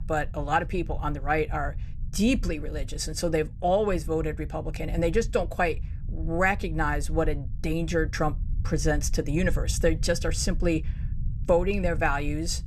But a lot of people on the right are deeply religious, and so they've always voted Republican, and they just don't quite. Recognize what a danger Trump presents to the universe. They just are simply voting their values.